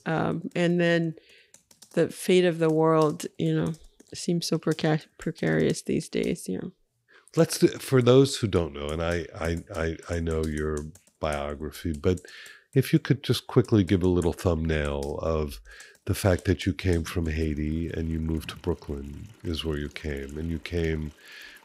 um, and then the fate of the world you know seems so preca- precarious these days you know let's do, for those who don't know and I, I i i know your biography but if you could just quickly give a little thumbnail of the fact that you came from haiti and you moved to brooklyn is where you came and you came